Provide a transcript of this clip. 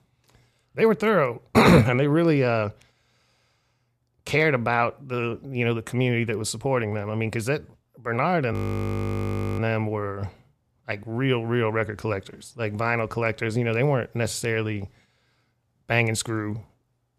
they were thorough, and they really uh, cared about the you know the community that was supporting them. I mean, because that Bernard and them were like real, real record collectors, like vinyl collectors. You know, they weren't necessarily banging screw